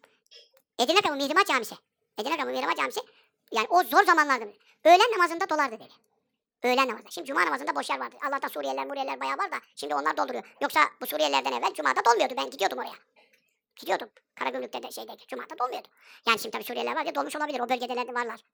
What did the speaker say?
Edirne Mihrimah Camisi Edirne Mihrimah Camisi yani o zor zamanlardı öğlen namazında dolardı dedi. Öğlen namazında. Şimdi cuma namazında boş yer vardı. Allah'tan Suriyeliler, Muryeliler bayağı var da şimdi onlar dolduruyor. Yoksa bu Suriyelilerden evvel cumada dolmuyordu. Ben gidiyordum oraya. Gidiyordum. Kara Gümrük'te de şeyde, Cuma'da dolmuyordu. Yani şimdi tabi Suriyeliler var diye dolmuş olabilir. O bölgedelerde varlar.